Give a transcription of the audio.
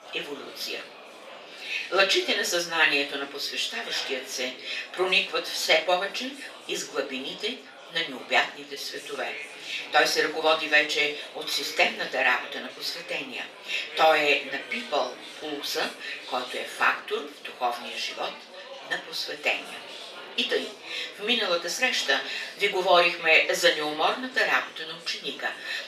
еволюция. Лъчите на съзнанието на посвещаващият се проникват все повече из глабините на необятните светове. Той се ръководи вече от системната работа на посветения. Той е напипал пулса, който е фактор в духовния живот на посветения. И тъй, в миналата среща ви говорихме за неуморната работа на ученика,